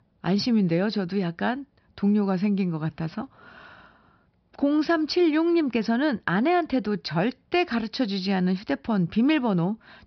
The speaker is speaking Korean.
안심인데요. 저도 약간 동료가 생긴 것 같아서. 0376님께서는 아내한테도 절대 가르쳐 주지 않는 휴대폰 비밀번호,